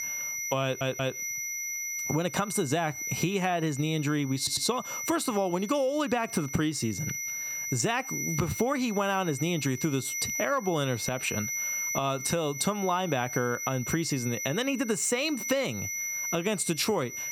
But when it comes to Zach, he had his knee injury. We saw, first of all, when you go all the way back to the preseason, Zach, before he went out on his knee injury through this terrible interception till uh, Tim linebacker on preseason, and then he did the same thing against Detroit.